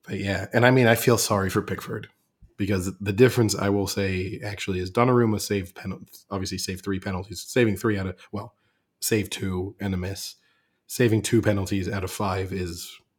But yeah, and I mean, I feel sorry for Pickford because the difference i will say actually is Donnarumma save penalty, obviously saved 3 penalties saving 3 out of well save 2 and a miss saving 2 penalties out of 5 is